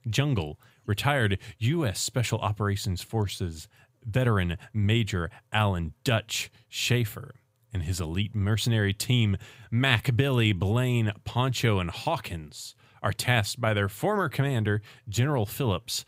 jungle, retired U.S. Special Operations Forces veteran Major Alan Dutch Schaefer and his elite mercenary team, Mac, Billy, Blaine, Poncho, and Hawkins. Are tasked by their former commander, General Phillips,